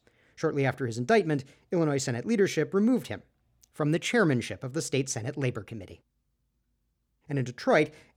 Shortly after his indictment, Illinois Senate leadership removed him from the chairmanship of the State Senate Labor Committee. And in Detroit,